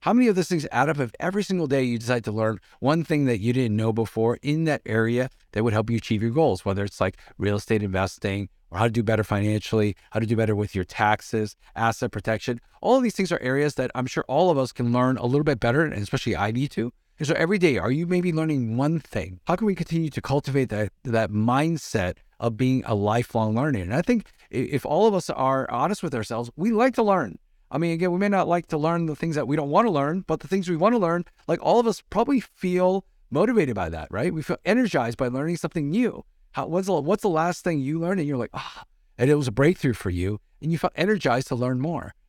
How many of those things add up if every single day you decide to learn one thing that you didn't know before in that area that would help you achieve your goals, whether it's like real estate investing or how to do better financially, how to do better with your taxes, asset protection? All of these things are areas that I'm sure all of us can learn a little bit better, and especially I need to. So, every day, are you maybe learning one thing? How can we continue to cultivate that that mindset of being a lifelong learner? And I think if all of us are honest with ourselves, we like to learn. I mean, again, we may not like to learn the things that we don't want to learn, but the things we want to learn, like all of us probably feel motivated by that, right? We feel energized by learning something new. How, What's the, what's the last thing you learned? And you're like, ah, oh, and it was a breakthrough for you. And you felt energized to learn more.